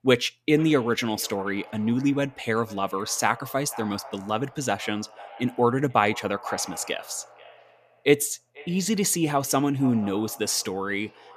which, in the original story, a newlywed pair of lovers sacrificed their most beloved possessions in order to buy each other Christmas gifts. It's easy to see how someone who knows this story,